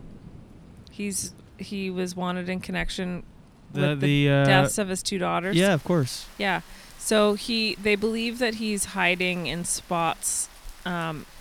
he's he was wanted in connection the, with the, the uh, deaths of his two daughters yeah of course yeah so he they believe that he's hiding in spots um,